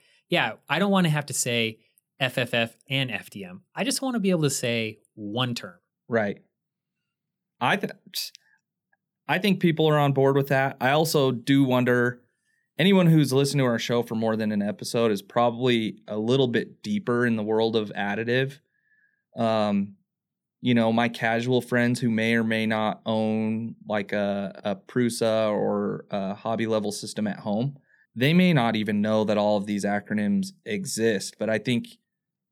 yeah? I don't want to have to say FFF and FDM. I just want to be able to say one term. Right. I, th- I think people are on board with that. I also do wonder anyone who's listened to our show for more than an episode is probably a little bit deeper in the world of additive. Um, you know, my casual friends who may or may not own like a, a Prusa or a hobby level system at home, they may not even know that all of these acronyms exist, but I think